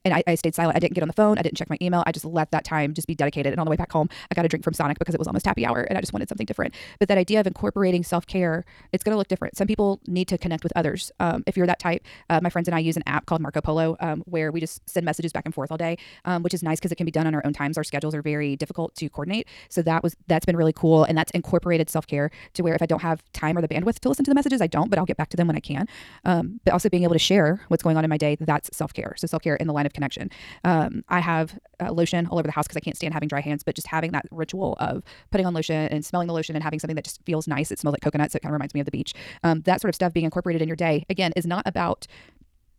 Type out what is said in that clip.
and I, I stayed silent. I didn't get on the phone. I didn't check my email. I just let that time just be dedicated. And on the way back home, I got a drink from Sonic because it was almost happy hour. And I just wanted something different. But that idea of incorporating self care, it's going to look different. Some people need to connect with others. Um, if you're that type, uh, my friends and i use an app called marco polo um, where we just send messages back and forth all day um, which is nice because it can be done on our own times our schedules are very difficult to coordinate so that was that's been really cool and that's incorporated self-care to where if i don't have time or the bandwidth to listen to the messages i don't but i'll get back to them when i can um but also being able to share what's going on in my day that's self-care so self-care in the line of connection um i have uh, lotion all over the house cuz i can't stand having dry hands but just having that ritual of putting on lotion and smelling the lotion and having something that just feels nice it smells like coconut so it kind of reminds me of the beach um that sort of stuff being incorporated in your day again is not about